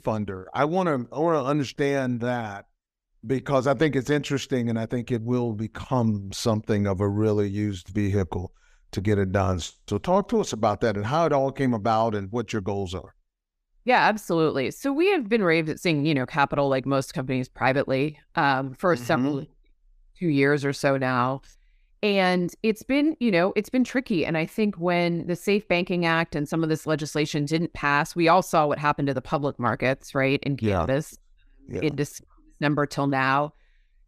i want to i want to understand that because I think it's interesting and I think it will become something of a really used vehicle to get it done. So, talk to us about that and how it all came about and what your goals are. Yeah, absolutely. So, we have been raved at seeing, you know, capital like most companies privately um, for mm-hmm. several, two years or so now. And it's been, you know, it's been tricky. And I think when the Safe Banking Act and some of this legislation didn't pass, we all saw what happened to the public markets, right? In this number till now